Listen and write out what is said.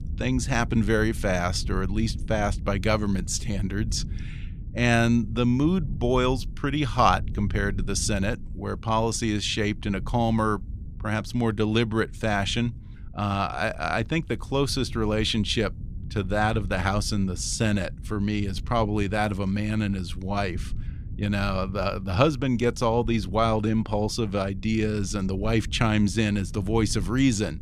things happen very fast, or at least fast by government standards. And the mood boils pretty hot compared to the Senate, where policy is shaped in a calmer, perhaps more deliberate fashion. Uh, I, I think the closest relationship to that of the House and the Senate for me is probably that of a man and his wife. You know, the, the husband gets all these wild, impulsive ideas, and the wife chimes in as the voice of reason.